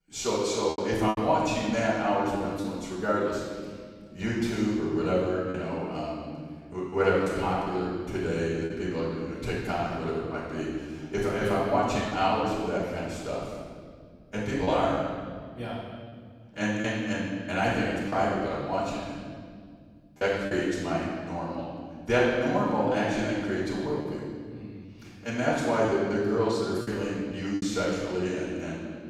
so so if i'm watching that hours of influence regardless youtube or whatever you know um whatever's popular today that people are you know tiktok whatever it might be if, if i'm watching hours of that kind of stuff and people are yeah and, and and and i think it's private but i'm watching it that creates my normal that normal actually then creates a worldview mm-hmm. and that's why the, the girls that are feeling used sexually and and